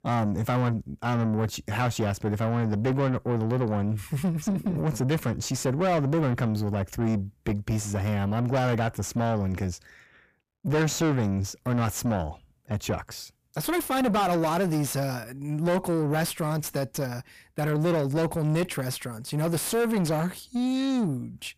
um, if I want, I don't remember what she, how she asked, but if I wanted the big one or the little one, what's the difference? She said, "Well, the big one comes with like three big pieces of ham." I'm glad I got the small one because. Their servings are not small at Chuck's. That's what I find about a lot of these uh, local restaurants that uh, that are little local niche restaurants. You know, the servings are huge.